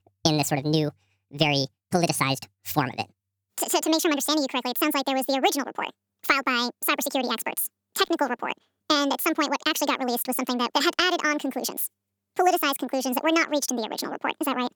in this sort of new, very politicized form of it. To, to to make sure I'm understanding you correctly, it sounds like there was the original report filed by cybersecurity experts, technical report. And at some point what actually got released was something that, that had added on conclusions politicized conclusions that were not reached in the original report. is that right?